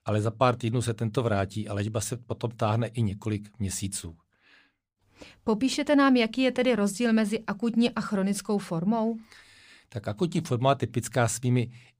ale za pár týdnů se tento vrátí a léčba se potom táhne i několik měsíců. Popíšete nám, jaký je tedy rozdíl mezi akutní a chronickou formou? tak akutní jako forma je typická svými